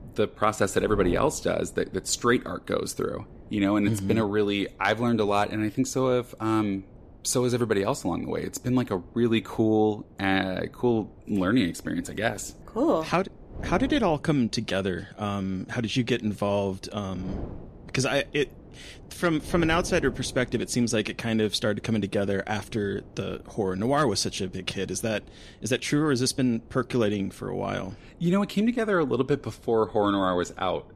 the process that everybody else does that, that straight art goes through you know and it's mm-hmm. been a really i've learned a lot and i think so of um so has everybody else along the way. It's been like a really cool, uh, cool learning experience, I guess. Cool. how d- How did it all come together? Um, how did you get involved? Um, because I it from from an outsider perspective, it seems like it kind of started coming together after the horror noir was such a big hit. Is that is that true, or has this been percolating for a while? You know, it came together a little bit before horror noir was out.